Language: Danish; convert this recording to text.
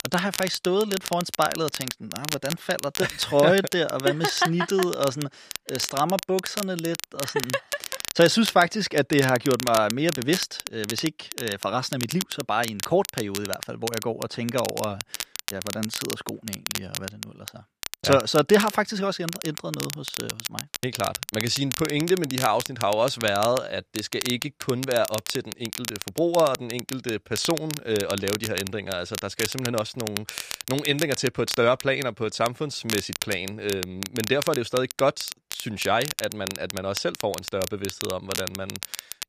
og der har jeg faktisk stået lidt foran spejlet og tænkt, sådan, Nej, hvordan falder den trøje der, og hvad med snittet, og sådan, øh, strammer bukserne lidt, og sådan... Så jeg synes faktisk, at det har gjort mig mere bevidst, øh, hvis ikke øh, for resten af mit liv, så bare i en kort periode i hvert fald, hvor jeg går og tænker over, ja, hvordan sidder skoene egentlig, og hvad det nu ellers er. Ja. Så, så det har faktisk også ændret, ændret noget hos, øh, hos mig. Helt klart. Man kan sige at en pointe, men de her afsnit har jo også været, at det skal ikke kun være op til den enkelte forbruger og den enkelte person øh, at lave de her ændringer. Altså, der skal simpelthen også nogle, nogle ændringer til på et større plan og på et samfundsmæssigt plan. Øh, men derfor er det jo stadig godt, synes jeg, at man, at man også selv får en større bevidsthed om, hvordan, man,